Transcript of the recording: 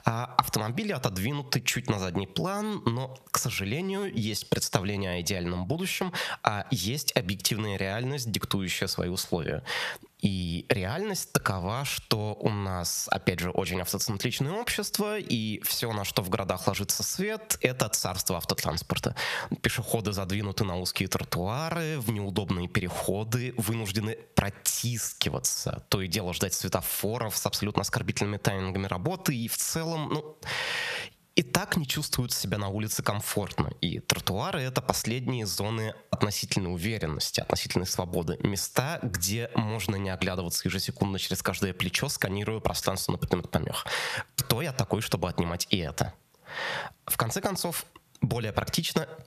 Автомобили отодвинуты чуть на задний план, но, к сожалению, есть представление о идеальном будущем, а есть объективная реальность, диктующая свои условия. И реальность такова, что у нас, опять же, очень автоцентричное общество, и все, на что в городах ложится свет, это царство автотранспорта. Пешеходы задвинуты на узкие тротуары, в неудобные переходы вынуждены протискиваться. То и дело ждать светофоров с абсолютно оскорбительными таймингами работы, и в целом, ну, и так не чувствуют себя на улице комфортно. И тротуары — это последние зоны относительной уверенности, относительной свободы. Места, где можно не оглядываться ежесекундно через каждое плечо, сканируя пространство на предмет помех. Кто я такой, чтобы отнимать и это? В конце концов, более практично,